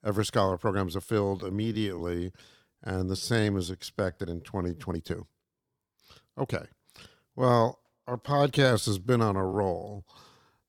Everscholar programs have filled immediately, and the same is expected in 2022. Okay, well, our podcast has been on a roll.